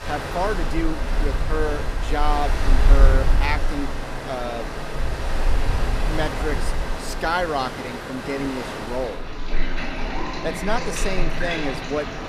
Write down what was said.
have far to do with her job and her acting. Uh, metrics skyrocketing from getting this role. That's not the same thing as what